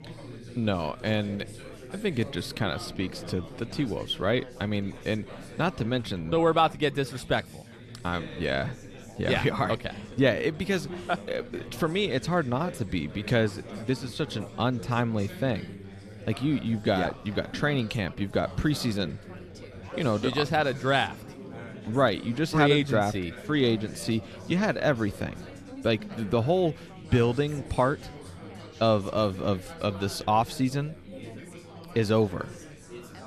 No, and I think it just kind of speaks to the T wolves, right? I mean, and not to mention, so we're about to get disrespectful. I'm um, yeah. yeah, yeah, we are. Okay, yeah, it, because for me, it's hard not to be because this is such an untimely thing. Like you, you've got yeah. you've got training camp, you've got preseason. You know, you d- just had a draft. Right, you just free had a agency. Draft, Free agency, you had everything. Like the whole building part of of, of of this off season is over,